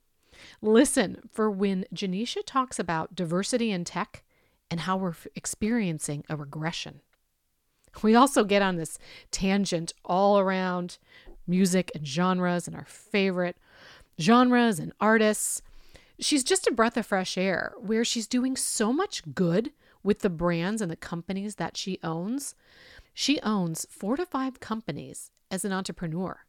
Listen for when Janisha talks about diversity in tech and how we're experiencing a regression. We also get on this tangent all around music and genres and our favorite genres and artists. She's just a breath of fresh air where she's doing so much good with the brands and the companies that she owns. She owns four to five companies as an entrepreneur.